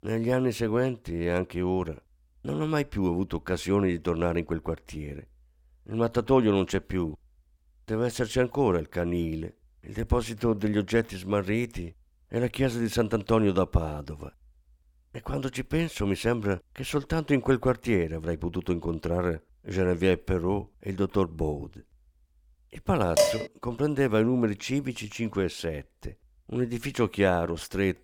Negli anni seguenti, e anche ora, non ho mai più avuto occasione di tornare in quel quartiere. Il mattatoio non c'è più, deve esserci ancora il canile, il deposito degli oggetti smarriti e la chiesa di Sant'Antonio da Padova. E quando ci penso mi sembra che soltanto in quel quartiere avrei potuto incontrare Genevieve Perrault e il dottor Baud. Il palazzo comprendeva i numeri civici 5 e 7, un edificio chiaro,